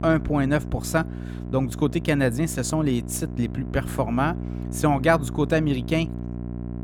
1,9%. Donc, du côté canadien, ce sont les titres les plus performants. Si on regarde du côté américain,